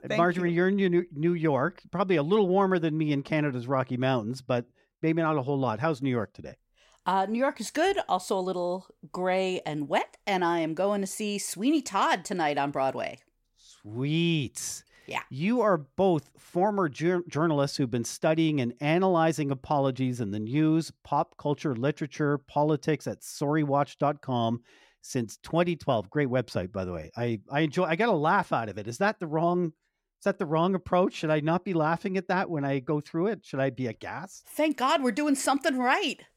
Thank marjorie, you. you're in new york. probably a little warmer than me in canada's rocky mountains, but maybe not a whole lot. how's new york today? Uh, new york is good. also a little gray and wet, and i am going to see sweeney todd tonight on broadway. sweet. yeah, you are both former jur- journalists who've been studying and analyzing apologies in the news, pop culture, literature, politics at sorrywatch.com since 2012. great website, by the way. i, I enjoy. i got a laugh out of it. is that the wrong? is that the wrong approach should i not be laughing at that when i go through it should i be a gas. thank god we're doing something right